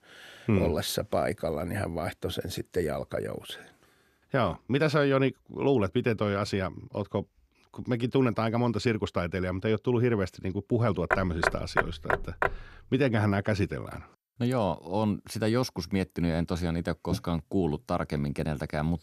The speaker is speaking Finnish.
ollessa hmm. paikalla, niin hän vaihtoi sen sitten jalkajouseen. Joo. Mitä sä, Joni, niin, luulet, miten toi asia, ootko, mekin tunnetaan aika monta sirkustaiteilijaa, mutta ei ole tullut hirveästi niinku puheltua tämmöisistä asioista, että mitenköhän nämä käsitellään? No joo, olen sitä joskus miettinyt ja en tosiaan itse koskaan kuullut tarkemmin keneltäkään,